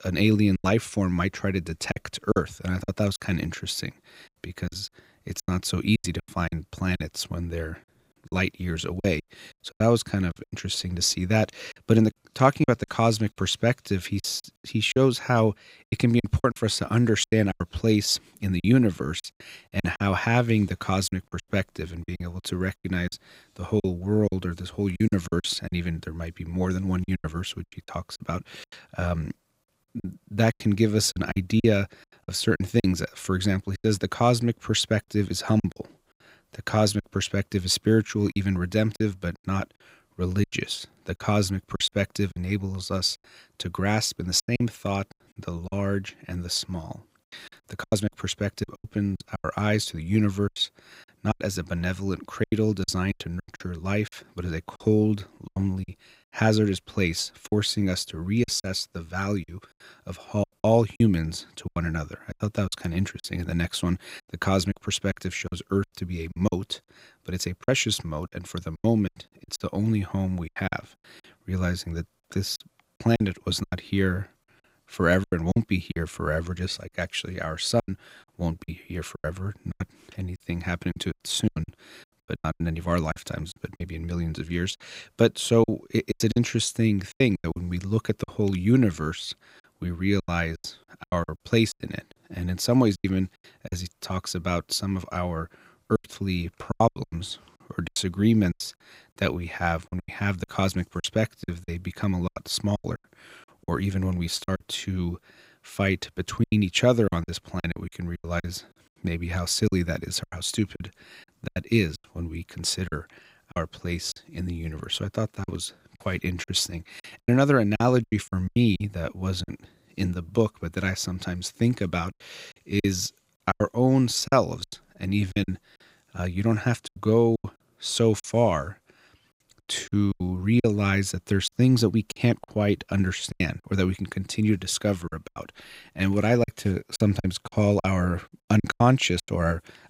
an alien life form might try to detect Earth, and I thought that was kind of interesting because. It's not so easy to find planets when they're light years away, so that was kind of interesting to see that. But in the talking about the cosmic perspective, he he shows how it can be important for us to understand our place in the universe, and how having the cosmic perspective and being able to recognize the whole world or this whole universe, and even there might be more than one universe, which he talks about. Um, that can give us an idea of certain things. For example, he says the cosmic perspective is humble. The cosmic perspective is spiritual, even redemptive, but not religious. The cosmic perspective enables us to grasp in the same thought the large and the small. The cosmic perspective opens our eyes to the universe not as a benevolent cradle designed to nurture life, but as a cold, lonely, hazardous place forcing us to reassess the value of all humans to one another I thought that was kind of interesting And the next one the cosmic perspective shows earth to be a moat but it's a precious moat and for the moment it's the only home we have realizing that this planet was not here forever and won't be here forever just like actually our Sun won't be here forever not anything happening to it soon. But not in any of our lifetimes, but maybe in millions of years. But so it's an interesting thing that when we look at the whole universe, we realize our place in it. And in some ways, even as he talks about some of our earthly problems or disagreements that we have, when we have the cosmic perspective, they become a lot smaller. Or even when we start to fight between each other on this planet, we can realize maybe how silly that is or how stupid that is when we consider our place in the universe so i thought that was quite interesting and another analogy for me that wasn't in the book but that i sometimes think about is our own selves and even uh, you don't have to go so far to realize that there's things that we can't quite understand or that we can continue to discover about and what i like to sometimes call our Unconscious or